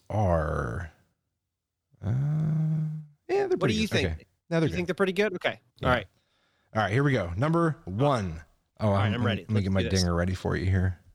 are. Uh, yeah, they're. Pretty what do good. you think? Okay. No, do good. you think they're pretty good? Okay, all yeah. right. All right, here we go. Number one. Okay. Oh, All I'm, right, I'm ready. I'm gonna, Let me get my this. dinger ready for you here.